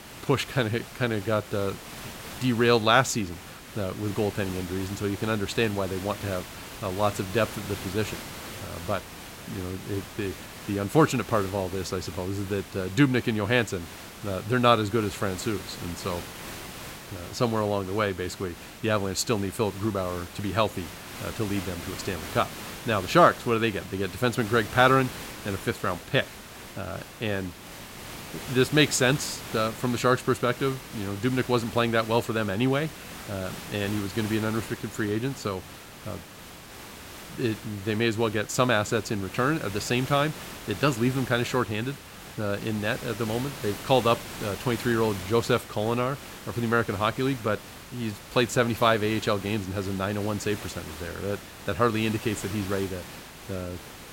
push kind of kind of got uh, derailed last season uh, with goaltending injuries, and so you can understand why they want to have uh, lots of depth at the position. Uh, but you know it, the the unfortunate part of all this i suppose is that uh, Dubnik and Johansson uh, they're not as good as Fransoos and so uh, somewhere along the way basically the Avalanche still need Philip Grubauer to be healthy uh, to lead them to a Stanley Cup now the sharks what do they get they get defenseman Greg Patterson and a fifth round pick uh, and this makes sense uh, from the sharks perspective you know Dubnik wasn't playing that well for them anyway uh, and he was going to be an unrestricted free agent so uh, it, they may as well get some assets in return. At the same time, it does leave them kind of shorthanded uh, in net at the moment. They've called up uh, 23-year-old Joseph Colinar for the American Hockey League, but he's played 75 AHL games and has a 901 save percentage there. That that hardly indicates that he's ready to uh,